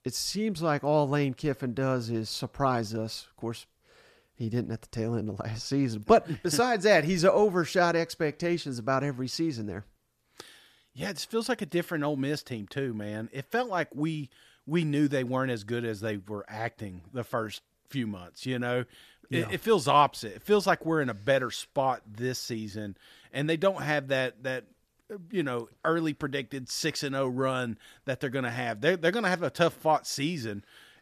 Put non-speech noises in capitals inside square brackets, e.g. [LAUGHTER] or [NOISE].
it seems like all Lane Kiffin does is surprise us. Of course, he didn't at the tail end of last season. But [LAUGHS] besides that, he's overshot expectations about every season there. Yeah, it feels like a different Ole Miss team, too, man. It felt like we we knew they weren't as good as they were acting the first few months you know yeah. it, it feels opposite it feels like we're in a better spot this season and they don't have that that you know early predicted 6 and 0 run that they're going to have they they're, they're going to have a tough fought season